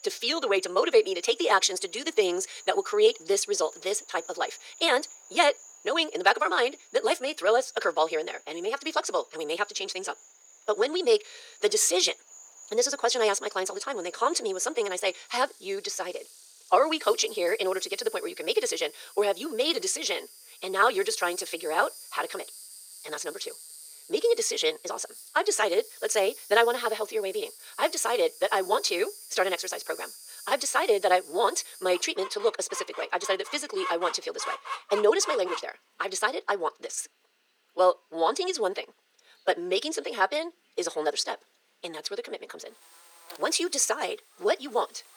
to feel the way to motivate me to take the actions to do the things that will create this result, this type of life? And yet, knowing in the back of our mind, that life may throw us a curveball here and there, and we may have to be flexible and we may have to change things up. But when we make the decision, and this is a question I ask my clients all the time when they come to me with something and I say, Have you decided? Are we coaching here in order to get to the point where you can make a decision? Or have you made a decision and now you're just trying to figure out how to commit? And that's number two. Making a decision is awesome. I've decided, let's say, that I want to have a healthier way of eating. I've decided that I want to start an exercise program. I've decided that I want my treatment to look a specific way. I've decided that physically I want to feel this way. And notice my language there. I've decided I want this. Well, wanting is one thing, but making something happen. Is a whole nother step. And that's where the commitment comes in. Once you decide what you want,